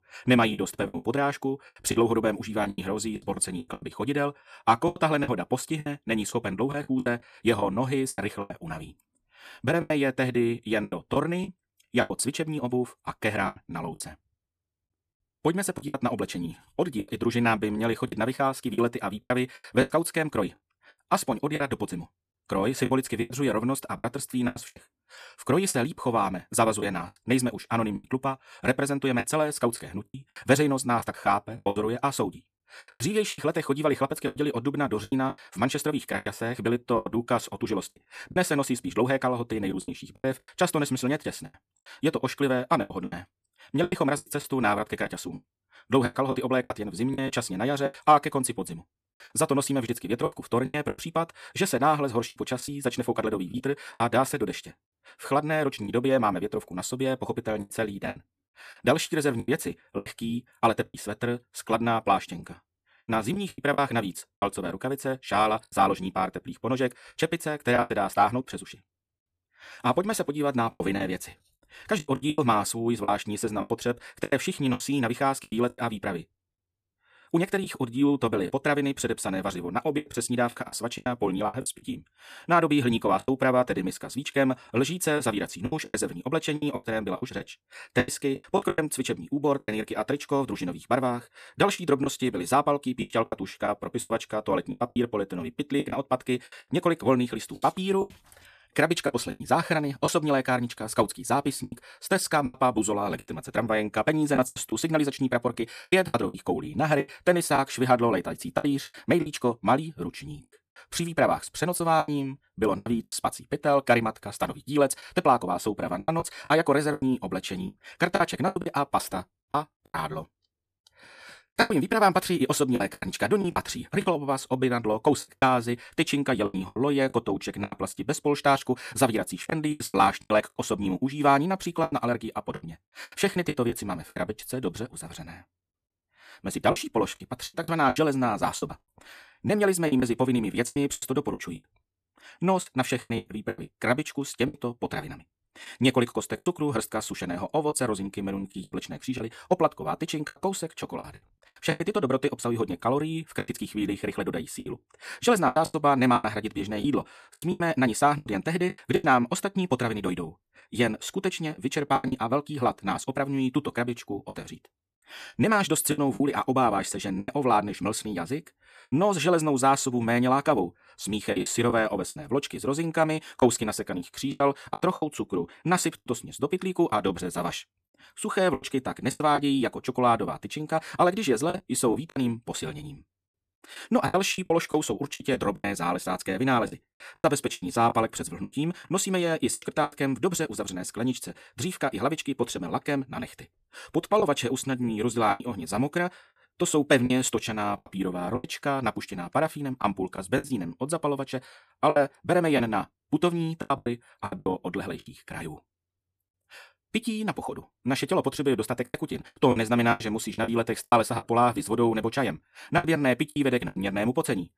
Nemají dost pevnou podrážku, při dlouhodobém užívání hrozí zborcení klemby chodidel a koho tahle nehoda postihne, není schopen dlouhé chůze jeho nohy se rychle unaví. Bereme je tehdy jen do torny, jako cvičební obuv a kehrám na louce. Pojďme se podívat na oblečení. Oddíl i družina by měly chodit na vycházky, výlety a výpravy ve skautském kroji. Aspoň od jara do podzimu. Kroj symbolicky vyjadřuje rovnost a bratrství nás všech. V kroji se líp chováme, zavazuje nás, nejsme už anonymní klupa, reprezentujeme celé skautské hnutí, veřejnost nás tak chápe, pozoruje a soudí. V dřívějších letech chodívali chlapecké oděly od Dubna do Října v mančestrových kraťasech, byly to důkaz o tužilosti. Dnes se nosí spíš dlouhé kalhoty nejrůznějších barev, často nesmyslně těsné. Je to ošklivé a nepohodlné měli bychom razit cestu návrat ke kraťasům. Dlouhé kalhoty oblékat jen v zimě, časně na jaře a ke konci podzimu. Za to nosíme vždycky větrovku v torně pro případ, že se náhle zhorší počasí, začne foukat ledový vítr a dá se do deště. V chladné roční době máme větrovku na sobě pochopitelně celý den. Další rezervní věci, lehký, ale teplý svetr, Skladná pláštěnka. Na zimních výpravách navíc palcové rukavice, šála, záložní pár teplých ponožek čepice, která se dá stáhnout přes uši. A pojďme se podívat na povinné věci. Každý oddíl má svůj zvláštní seznam potřeb, které všichni nosí na vycházky, výlety a výpravy. U některých oddílů to byly potraviny, předepsané vařivo na oběd, přesnídávka a svačina, polní láhev s pitím, nádobí hlníková souprava, tedy miska s víčkem, lžíce, zavírací nůž, rezervní oblečení, o kterém byla už řeč. Tenisky, pod krojem cvičební úbor, trenýrky a tričko v družinových barvách. Další drobnosti byly zápalky, píšťalka, tuška, propisovačka, toaletní papír, poletenový pytlík na odpadky, několik volných listů papíru, krabička poslední záchrany, osobní lékárnička, skautský zápisník, stezka, mapa, buzola, legitimace tramvajenka, peníze na cestu, signalizační praporky, pět hadrových koulí na hry, tenisák, švihadlo, letající talíř, mejlíčko, malý ručník. Při výpravách s přenocováním, bylo navíc spací pytel, karimatka, stanový dílec, tepláková souprava na noc a jako rezervní oblečení. Kartáček na zuby a pasta a prádlo takovým výpravám patří i osobní lékárnička. Do ní patří rychlovaz, obinadlo, kousek kázy, tyčinka jeleního loje, kotouček náplasti bez polštářku, zavírací špendlík, zvláštní lék k osobnímu užívání, například na alergii a podobně. Všechny tyto věci máme v krabičce dobře uzavřené. Mezi další položky patří takzvaná železná zásoba. Neměli jsme jí mezi povinnými věcmi, přesto doporučují nos na všechny výpravy. Krabičku s těmito potravinami. Několik kostek cukru, hrstka sušeného ovoce, rozinky, melunky, jablečné křížaly, oplatková tyčinka, kousek čokolády. Všechny tyto dobroty obsahují hodně kalorií, v kritických chvílích rychle dodají sílu. Železná zásoba nemá nahradit běžné jídlo. Smíme na ní sáhnout jen tehdy, když nám ostatní potraviny dojdou. Jen skutečně vyčerpání a velký hlad nás opravňují tuto krabičku otevřít. Nemáš dost silnou vůli a obáváš se, že neovládneš mlsný jazyk? No s železnou zásobu méně lákavou. Smíchej syrové ovesné vločky s rozinkami, kousky nasekaných křížal a trochou cukru. Nasyp tuto směs do pytlíku a dobře zavaš. Suché vločky tak nesvádějí jako čokoládová tyčinka, ale když je zlé, jsou vítaným posilněním. No a další položkou jsou určitě drobné zálesácké vynálezy. Zabezpečení zápalek před zvlhnutím nosíme je i se škrtátkem v dobře uzavřené skleničce. Dřívka i hlavičky potřeme lakem na nechty. Podpalovače usnadní rozdělání ohně za mokra, to jsou pevně stočená papírová rolička, napuštěná parafínem, ampulka s benzínem od zapalovače, ale bereme jen na putovní tábory, a do odlehlejších krajů. Pití na pochodu. Naše tělo potřebuje dostatek tekutin. To neznamená, že musíš na výletech stále sahat poláhvy s vodou nebo čajem. Nadměrné pití vede k nadměrnému pocení.